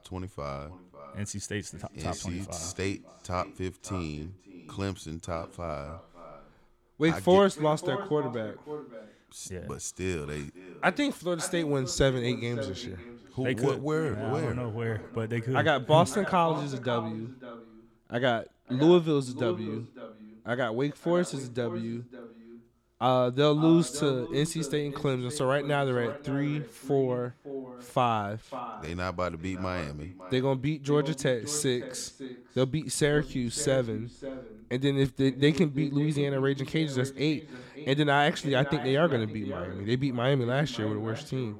25. NC State's the top, NC top 25. NC State top 15, Clemson top five. Wake I Forest get, lost their quarterback, S- yeah. but still they. I think Florida State won seven, eight games this year. Who, where, yeah, where? I don't know where, but they could. I got Boston College is a W. I got Louisville's a W. I got Wake Forest is a W. Uh, they'll lose to NC State and Clemson. So right now they're at three, four, five. They five. They're not about to beat Miami. They are gonna beat Georgia Tech six. They'll beat Syracuse seven, and then if they, they can beat Louisiana Raging Cages, that's eight. And then I actually I think they are gonna beat Miami. They beat Miami last year with the worst team,